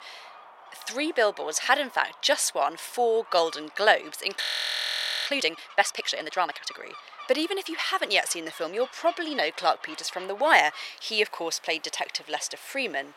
Three Billboards had in fact just won four Golden Globes, including Best Picture in the Drama category. But even if you haven't yet seen the film, you'll probably know Clark Peters from The Wire. He, of course, played Detective Lester Freeman.